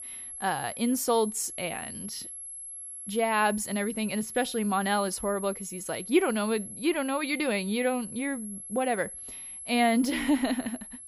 uh, insults and jabs and everything. And especially Monel is horrible because he's like, you don't know what you don't know what you're doing. You don't, you're whatever. And